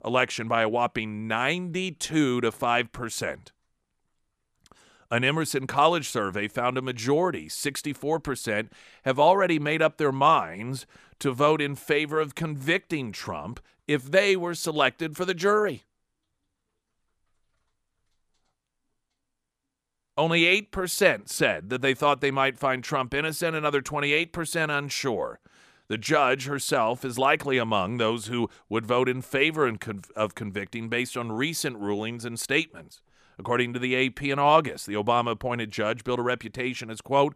election by a whopping 92 to 5%. An Emerson College survey found a majority, 64%, have already made up their minds to vote in favor of convicting Trump if they were selected for the jury. only 8% said that they thought they might find trump innocent another 28% unsure the judge herself is likely among those who would vote in favor of convicting based on recent rulings and statements according to the ap in august the obama-appointed judge built a reputation as quote